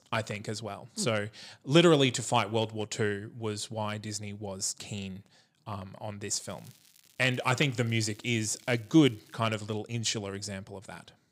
I think as well. Mm. So literally to fight World War II was why Disney was keen um, on this film. And I think the music is a good kind of little insular example of that.